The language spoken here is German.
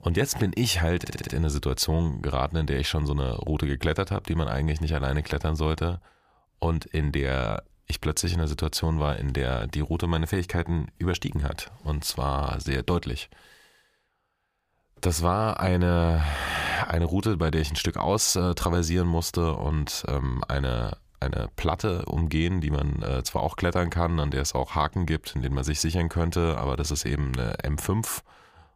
Und jetzt bin ich halt in eine Situation geraten, in der ich schon so eine Route geklettert habe, die man eigentlich nicht alleine klettern sollte. Und in der ich plötzlich in einer Situation war, in der die Route meine Fähigkeiten überstiegen hat. Und zwar sehr deutlich. Das war eine, eine Route, bei der ich ein Stück aus äh, traversieren musste und ähm, eine, eine Platte umgehen, die man äh, zwar auch klettern kann, an der es auch Haken gibt, in denen man sich sichern könnte, aber das ist eben eine M5